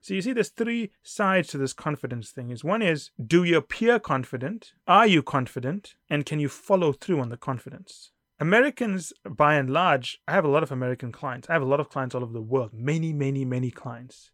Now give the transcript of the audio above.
so you see there's three sides to this confidence thing is one is do you appear confident are you confident and can you follow through on the confidence americans by and large i have a lot of american clients i have a lot of clients all over the world many many many clients